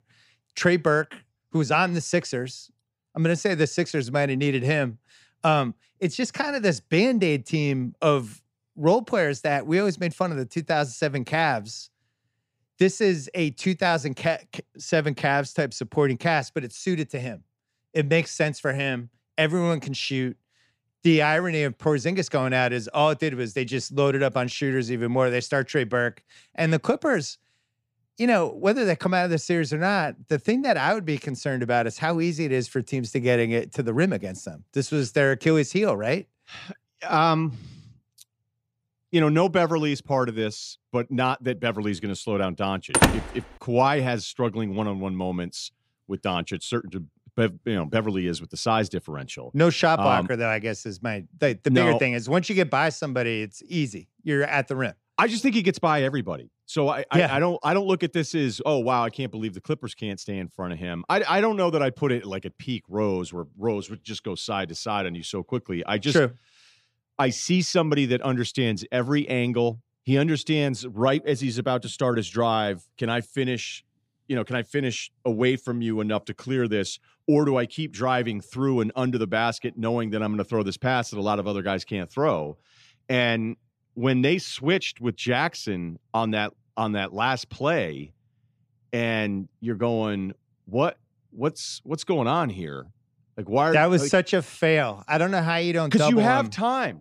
Trey Burke, who's on the Sixers. I'm gonna say the Sixers might have needed him. Um, it's just kind of this band-aid team of Role players that we always made fun of the 2007 Cavs. This is a 2007 Cavs type supporting cast, but it's suited to him. It makes sense for him. Everyone can shoot. The irony of Porzingis going out is all it did was they just loaded up on shooters even more. They start Trey Burke and the Clippers. You know whether they come out of the series or not. The thing that I would be concerned about is how easy it is for teams to getting it to the rim against them. This was their Achilles' heel, right? Um. You know, no Beverly is part of this, but not that Beverly is going to slow down Doncic. If if Kawhi has struggling one on one moments with Doncic, certain, to bev- you know Beverly is with the size differential. No shot blocker, um, though. I guess is my the, the bigger no, thing is once you get by somebody, it's easy. You're at the rim. I just think he gets by everybody. So I, yeah. I I don't I don't look at this as oh wow I can't believe the Clippers can't stay in front of him. I I don't know that i put it like a peak Rose where Rose would just go side to side on you so quickly. I just. True. I see somebody that understands every angle. He understands right as he's about to start his drive. Can I finish, you know, can I finish away from you enough to clear this or do I keep driving through and under the basket knowing that I'm going to throw this pass that a lot of other guys can't throw? And when they switched with Jackson on that on that last play and you're going, "What what's what's going on here?" Like, why are, that was like, such a fail. I don't know how you don't. Because you have him. time.